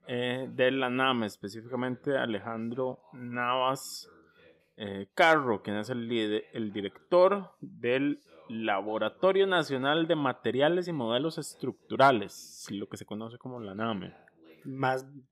eh, de la NAME, específicamente de Alejandro Navas. Eh, Carro, quien es el, el director del Laboratorio Nacional de Materiales y Modelos Estructurales, lo que se conoce como la NAME. Más